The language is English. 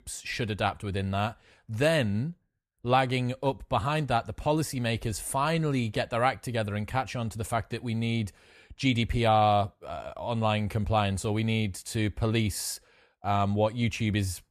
should adapt within that. Then, lagging up behind that, the policymakers finally get their act together and catch on to the fact that we need GDPR uh, online compliance or we need to police um, what YouTube's